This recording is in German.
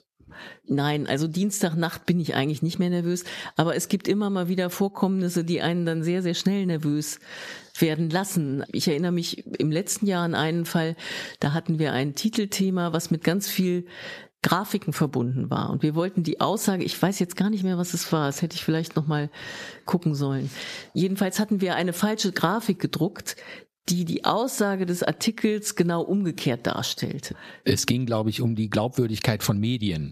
Nein, also Dienstagnacht bin ich eigentlich nicht mehr nervös, aber es gibt immer mal wieder Vorkommnisse, die einen dann sehr, sehr schnell nervös werden lassen. Ich erinnere mich im letzten Jahr an einen Fall, da hatten wir ein Titelthema, was mit ganz viel Grafiken verbunden war und wir wollten die Aussage, ich weiß jetzt gar nicht mehr, was es war, das hätte ich vielleicht noch mal gucken sollen. Jedenfalls hatten wir eine falsche Grafik gedruckt, die, die Aussage des Artikels genau umgekehrt darstellt. Es ging, glaube ich, um die Glaubwürdigkeit von Medien,